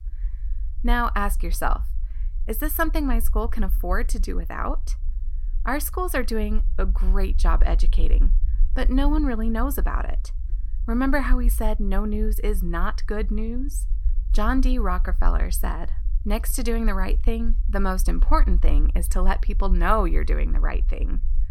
Now ask yourself is this something my school can afford to do without? Our schools are doing a great job educating, but no one really knows about it. Remember how we said no news is not good news? John D. Rockefeller said next to doing the right thing, the most important thing is to let people know you're doing the right thing.